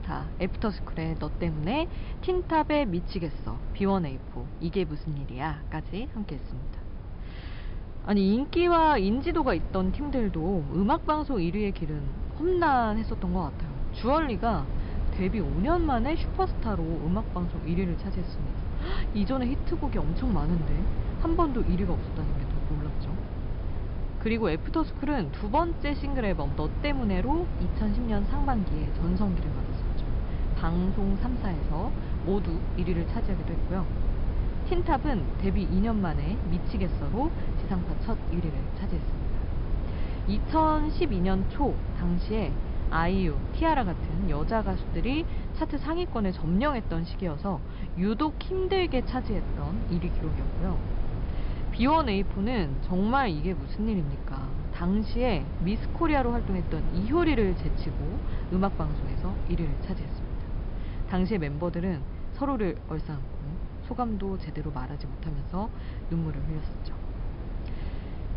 애프터스쿨의 너 때문에, 틴탑에 미치겠어, B1A4, 이게 무슨 일이야?까지 함께 했습니다. 아니, 인기와 인지도가 있던 팀들도 음악방송 1위의 길은 험난했었던 것 같아요. 주얼리가 데뷔 5년 만에 슈퍼스타로 음악방송 1위를 차지했습니다. 허, 이전에 히트곡이 엄청 많은데, 한 번도 1위가 없었다는 게더 놀랍죠. 그리고 애프터스쿨은 두 번째 싱글앨범, 너 때문에로 2010년 상반기에 전성기를 맞았었죠. 방송 3사에서 모두 1위를 차지하기도 했고요. 틴탑은 데뷔 2년 만에 미치겠어로 지상파 첫 1위를 차지했습니다. 2012년 초 당시에 아이유, 티아라 같은 여자 가수들이 차트 상위권에 점령했던 시기여서 유독 힘들게 차지했던 1위 기록이었고요. 비원 A포는 정말 이게 무슨 일입니까? 당시에 미스코리아로 활동했던 이효리를 제치고 음악 방송에서 1위를 차지했습니다. 당시 의 멤버들은 서로를 얼싸안고 소감도 제대로 말하지 못하면서 눈물을 흘렸었죠.